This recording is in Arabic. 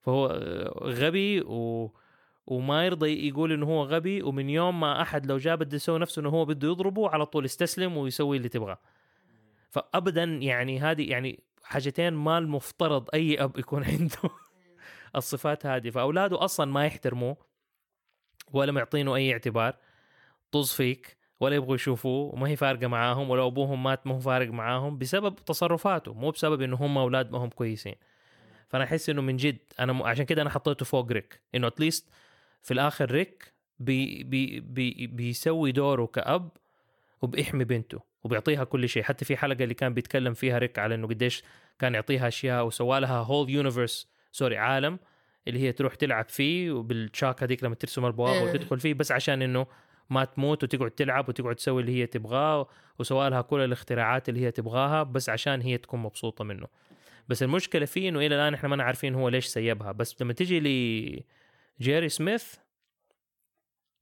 فهو غبي و... وما يرضى يقول انه هو غبي ومن يوم ما احد لو جاب بده يسوي نفسه انه هو بده يضربه على طول يستسلم ويسوي اللي تبغاه. فابدا يعني هذه يعني حاجتين ما المفترض اي اب يكون عنده الصفات هذه، فاولاده اصلا ما يحترموه. ولا معطينه اي اعتبار طز فيك ولا يبغوا يشوفوه وما هي فارقه معاهم ولو ابوهم مات ما هو فارق معاهم بسبب تصرفاته مو بسبب انه هم اولاد ما هم كويسين فانا احس انه من جد انا عشان كده انا حطيته فوق ريك انه اتليست في الاخر ريك بيسوي بي بي بي دوره كاب وبيحمي بنته وبيعطيها كل شيء حتى في حلقه اللي كان بيتكلم فيها ريك على انه قديش كان يعطيها اشياء وسوالها هول يونيفرس سوري عالم اللي هي تروح تلعب فيه وبالتشاك هذيك لما ترسم البوابه وتدخل فيه بس عشان انه ما تموت وتقعد تلعب وتقعد تسوي اللي هي تبغاه وسوالها لها كل الاختراعات اللي هي تبغاها بس عشان هي تكون مبسوطه منه. بس المشكله فيه انه الى إيه الان احنا ما نعرفين هو ليش سيبها بس لما تجي لي جيري سميث